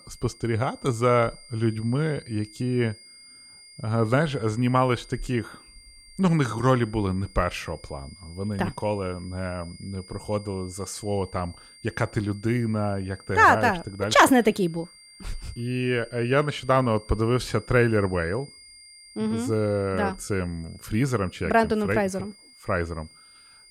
спостерігати за людьми, які, знаєш, знімали з таких. Ну, в них ролі були не першого плану. Вони так. ніколи не, не проходили за свого там: яка ти людина, як ти так граєш. Так, та. так далі. Час не такий був. І я нещодавно от подивився трейлер Вейл. Mm-hmm. З да. цим Фрізером чи Бренденом Фрайзером Фрайзером.